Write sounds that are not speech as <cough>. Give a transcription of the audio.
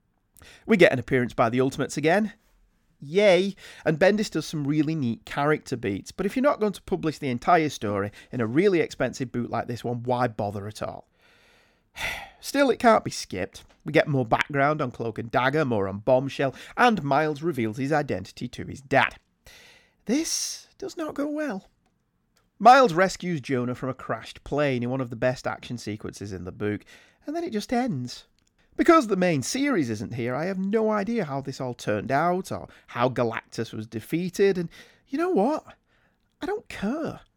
We get an appearance by the Ultimates again. Yay! And Bendis does some really neat character beats. But if you're not going to publish the entire story in a really expensive boot like this one, why bother at all? <sighs> Still, it can't be skipped. We get more background on Cloak and Dagger, more on Bombshell, and Miles reveals his identity to his dad. This does not go well. Miles rescues Jonah from a crashed plane in one of the best action sequences in the book, and then it just ends. Because the main series isn't here, I have no idea how this all turned out or how Galactus was defeated, and you know what? I don't care